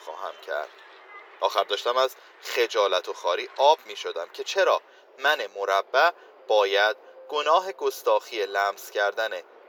خواهم کرد آخر داشتم از خجالت و خاری آب می شدم که چرا من مربع باید گناه گستاخی لمس کردن